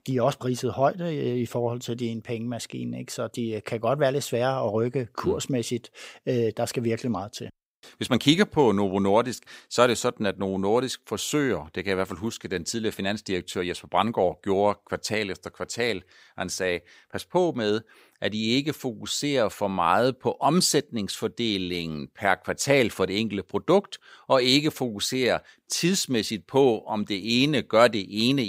de er også priset højt øh, i forhold til, at de er Så de kan godt være lidt svære at rykke kursmæssigt. Øh, der skal virkelig meget til. Hvis man kigger på Novo Nordisk, så er det sådan, at Novo Nordisk forsøger, det kan jeg i hvert fald huske, at den tidligere finansdirektør Jesper Brandgaard gjorde kvartal efter kvartal, han sagde, pas på med, at I ikke fokuserer for meget på omsætningsfordelingen per kvartal for det enkelte produkt, og ikke fokuserer tidsmæssigt på, om det ene gør det ene